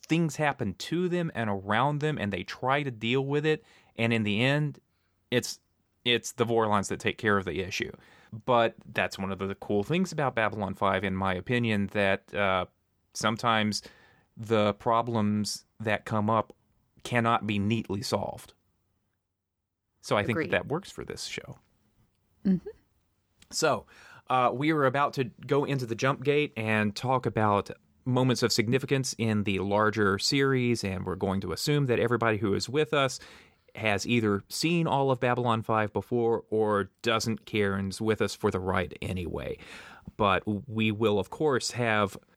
Things happen to them and around them, and they try to deal with it, and in the end, it's it's the Vorlons that take care of the issue. But that's one of the cool things about Babylon Five, in my opinion, that uh, sometimes the problems that come up cannot be neatly solved. So I Agreed. think that, that works for this show. Mm-hmm. So uh, we are about to go into the jump gate and talk about moments of significance in the larger series. And we're going to assume that everybody who is with us has either seen all of Babylon five before or doesn't care and is with us for the ride anyway. But we will of course have